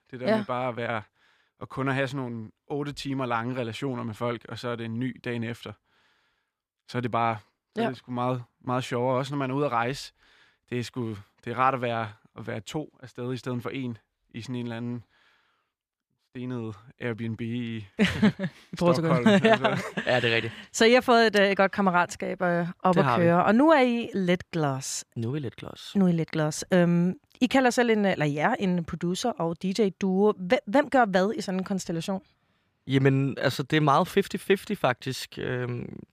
det der ja. med bare at være... Og kun at have sådan nogle otte timer lange relationer med folk, og så er det en ny dag efter, så er det bare ja. er det sgu meget, meget sjovere. Også når man er ude at rejse, det er, sgu, det er rart at være, at være to af stedet, i stedet for en i sådan en eller anden stenet Airbnb i, I Stockholm. <Portugal. laughs> ja. Altså. ja, det er rigtigt. Så jeg har fået et, et godt kammeratskab at øh, op det at køre, vi. og nu er I lidt glos. Nu er I lidt glas. Nu er I lidt glas. Um, i kalder selv en, eller ja, en producer og DJ duo. Hvem, hvem gør hvad i sådan en konstellation? Jamen, altså, det er meget 50-50, faktisk. Øhm,